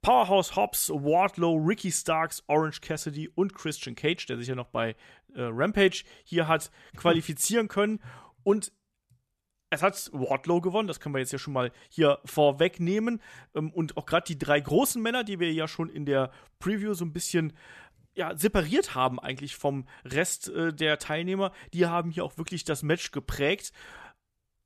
Powerhouse Hobbs, Wardlow, Ricky Starks, Orange Cassidy und Christian Cage, der sich ja noch bei äh, Rampage hier hat qualifizieren können. Und es hat Wardlow gewonnen, das können wir jetzt ja schon mal hier vorwegnehmen. Ähm, und auch gerade die drei großen Männer, die wir ja schon in der Preview so ein bisschen. Ja, separiert haben eigentlich vom Rest äh, der Teilnehmer. Die haben hier auch wirklich das Match geprägt.